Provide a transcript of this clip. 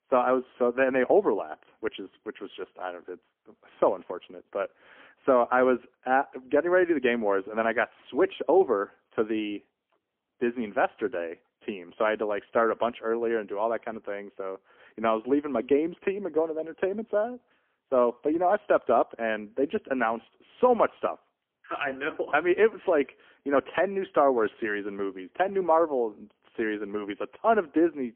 so i was so and they overlapped which is which was just i don't know it's so unfortunate but so i was getting ready to do the game Awards, and then i got switched over to the disney investor day team so i had to like start a bunch earlier and do all that kind of thing so you know i was leaving my games team and going to the entertainment side so but you know i stepped up and they just announced so much stuff I know. I mean, it was like, you know, 10 new Star Wars series and movies, 10 new Marvel series and movies, a ton of Disney